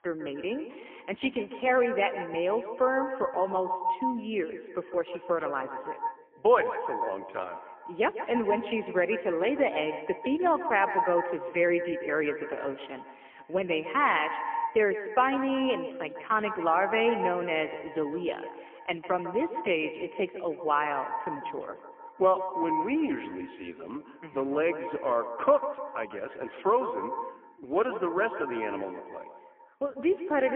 mating, and she can carry that male sperm for almost two years before she fertilizes it. Boy, that's a long time. Yep, and when she's ready to lay the eggs, the female crab will go to very deep areas of the ocean. When they hatch, they're spiny and planktonic larvae known as zoea, and from this stage it takes a while to mature. Well, when we usually see them, mm-hmm. the legs are cooked, I guess, and frozen. What does the rest of the animal look like? Well, these